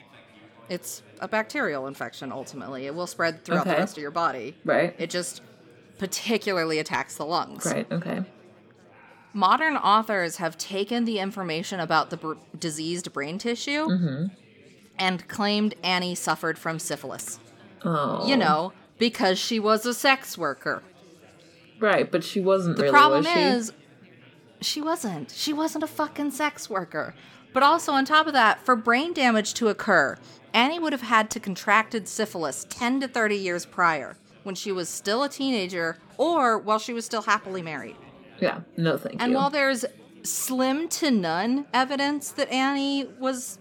It's a bacterial infection, ultimately. It will spread throughout okay. the rest of your body. Right. It just particularly attacks the lungs. Right. Okay. Modern authors have taken the information about the br- diseased brain tissue mm-hmm. and claimed Annie suffered from syphilis. Oh. you know, because she was a sex worker. Right, but she wasn't the. The really, problem was is she? she wasn't she wasn't a fucking sex worker. But also on top of that, for brain damage to occur, Annie would have had to contracted syphilis 10 to 30 years prior when she was still a teenager or while she was still happily married. Yeah, no thank and you. And while there's slim to none evidence that Annie was